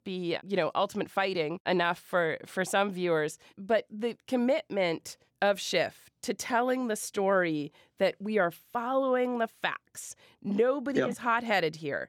be you know ultimate fighting enough for for some viewers but the commitment of shift to telling the story that we are following the facts nobody yeah. is hot-headed here